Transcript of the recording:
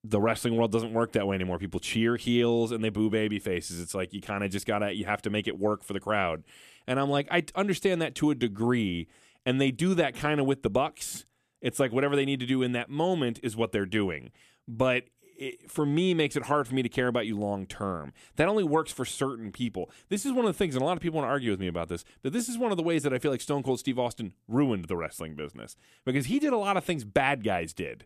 The wrestling world doesn't work that way anymore. People cheer heels and they boo baby faces. It's like you kind of just gotta you have to make it work for the crowd. And I'm like, I understand that to a degree, and they do that kind of with the Bucks. It's like whatever they need to do in that moment is what they're doing, but. It, for me, makes it hard for me to care about you long term. That only works for certain people. This is one of the things, and a lot of people want to argue with me about this. But this is one of the ways that I feel like Stone Cold Steve Austin ruined the wrestling business because he did a lot of things bad guys did.